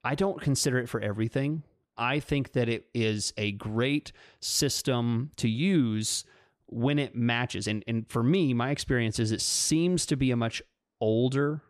I don't consider it for everything. I think that it is a great system to use when it matches and, and for me my experience is it seems to be a much older